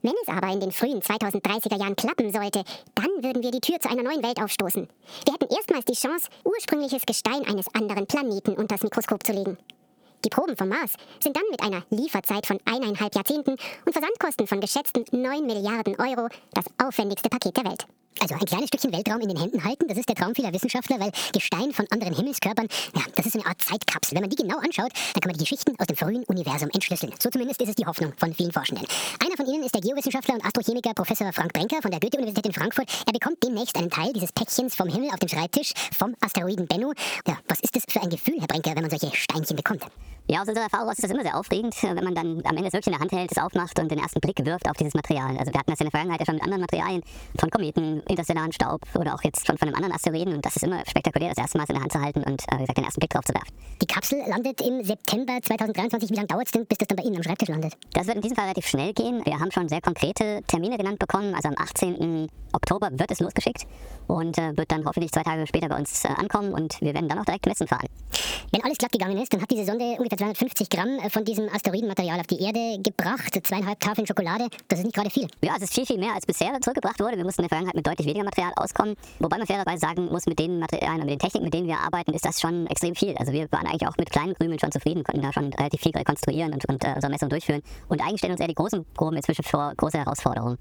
Wenn es aber in den frühen 2030er Jahren klappen sollte, dann würden wir die Tür zu einer neuen Welt aufstoßen. Wir hätten erstmals die Chance, Ursprüngliches Gestein eines anderen Planeten unters Mikroskop zu legen. Die Proben vom Mars sind dann mit einer Lieferzeit von eineinhalb Jahrzehnten und Versandkosten von geschätzten 9 Milliarden Euro das aufwendigste Paket der Welt. Also, ein kleines Stückchen Weltraum in den Händen halten, das ist der Traum vieler Wissenschaftler, weil Gestein von anderen Himmelskörpern, ja, das ist so eine Art Zeitkapsel. Wenn man die genau anschaut, dann kann man die Geschichten aus dem frühen Universum entschlüsseln. So zumindest ist es die Hoffnung von vielen Forschenden. Einer von ihnen ist der Geowissenschaftler und Astrochemiker Professor Frank Brenker von der Goethe-Universität in Frankfurt. Er bekommt demnächst einen Teil dieses Päckchens vom Himmel auf den Schreibtisch vom Asteroiden Bennu. Ja, was ist das für ein Gefühl, Herr Brenker, wenn man solche Steinchen bekommt? Ja, aus unserer Erfahrung aus ist das immer sehr aufregend, wenn man dann am Ende es wirklich in der Hand hält, es aufmacht und den ersten Blick wirft auf dieses Material. Also wir hatten das ja in der Vergangenheit ja schon mit anderen Materialien von Kometen, interstellaren Staub oder auch jetzt schon von einem anderen Asteroiden und das ist immer spektakulär, das erste Mal es in der Hand zu halten und wie gesagt, den ersten Blick drauf zu werfen. Die Kapsel landet im September 2023. Wie lange dauert es denn, bis das dann bei Ihnen am Schreibtisch landet? Das wird in diesem Fall relativ schnell gehen. Wir haben schon sehr konkrete Termine genannt bekommen. Also am 18. Oktober wird es losgeschickt und wird dann hoffentlich zwei Tage später bei uns ankommen und wir werden dann auch direkt messen fahren. Wenn alles glatt gegangen ist, dann hat diese Sonde ungefähr 250 Gramm von diesem Asteroidenmaterial auf die Erde gebracht. Zweieinhalb Tafeln Schokolade, das ist nicht gerade viel. Ja, es ist viel, viel mehr als bisher zurückgebracht wurde. Wir mussten in der Vergangenheit mit deutlich weniger Material auskommen. Wobei man fairerweise sagen muss, mit den Materialien und mit den Techniken, mit denen wir arbeiten, ist das schon extrem viel. Also wir waren eigentlich auch mit kleinen Krümeln schon zufrieden, konnten da schon relativ viel konstruieren und, und äh, unsere Messungen durchführen. Und eigentlich stellen uns eher die großen Proben inzwischen vor große Herausforderungen.